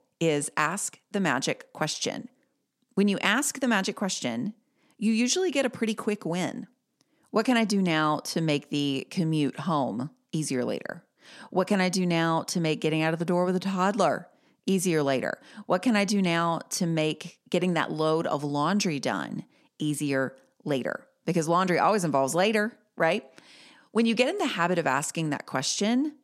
is ask the magic question. When you ask the magic question, you usually get a pretty quick win. What can I do now to make the commute home easier later? What can I do now to make getting out of the door with a toddler easier later? What can I do now to make getting that load of laundry done easier later? later because laundry always involves later right when you get in the habit of asking that question